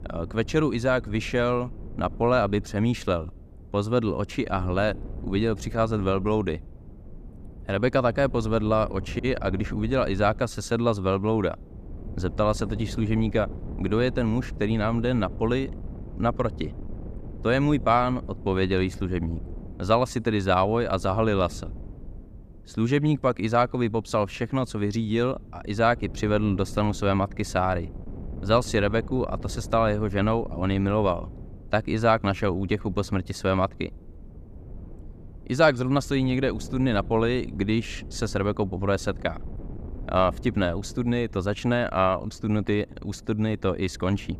K večeru Izák vyšel na pole, aby přemýšlel. Pozvedl oči a hle, uviděl přicházet velbloudy. Rebeka také pozvedla oči a když uviděla Izáka, se sedla z velblouda. Zeptala se totiž služebníka, kdo je ten muž, který nám jde na poli naproti. To je můj pán, odpověděl jí služebník. Zala si tedy závoj a zahalila se. Služebník pak Izákovi popsal všechno, co vyřídil, a Izák ji přivedl do stanu své matky Sáry. Vzal si Rebeku a ta se stala jeho ženou a on ji miloval. Tak Izák našel útěchu po smrti své matky. Izák zrovna stojí někde u studny na poli, když se s Rebekou poprvé setká. Vtipné u studny to začne a u studny to i skončí.